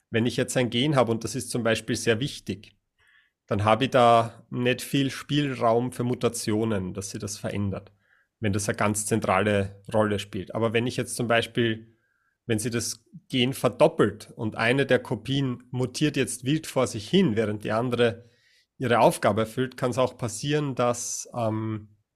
wenn ich jetzt ein Gen habe und das ist zum Beispiel sehr wichtig, dann habe ich da nicht viel Spielraum für Mutationen, dass sie das verändert wenn das eine ganz zentrale Rolle spielt. Aber wenn ich jetzt zum Beispiel, wenn sie das Gen verdoppelt und eine der Kopien mutiert jetzt wild vor sich hin, während die andere ihre Aufgabe erfüllt, kann es auch passieren, dass, ähm,